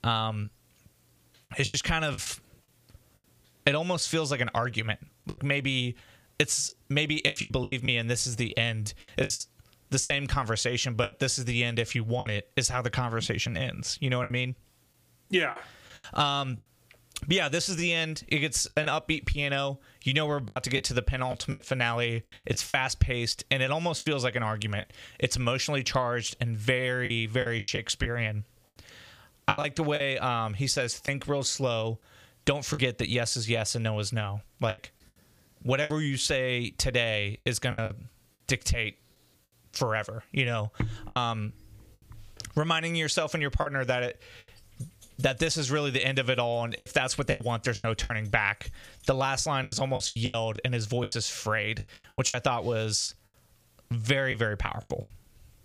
Um, it's just kind of. It almost feels like an argument. Like, maybe it's. Maybe if you believe me and this is the end is the same conversation but this is the end if you want it is how the conversation ends you know what i mean yeah um but yeah this is the end it gets an upbeat piano you know we're about to get to the penultimate finale it's fast paced and it almost feels like an argument it's emotionally charged and very very shakespearean i like the way um he says think real slow don't forget that yes is yes and no is no like whatever you say today is going to dictate Forever, you know? Um reminding yourself and your partner that it that this is really the end of it all and if that's what they want, there's no turning back. The last line is almost yelled and his voice is frayed, which I thought was very, very powerful.